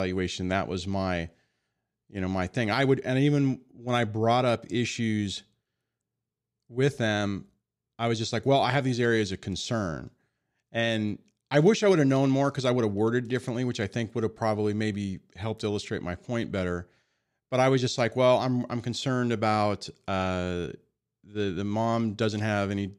that was my you know, my thing. I would and even when I brought up issues with them, I was just like, "Well, I have these areas of concern." And I wish I would have known more because I would have worded differently, which I think would have probably maybe helped illustrate my point better. But I was just like, well, I'm I'm concerned about uh, the the mom doesn't have any,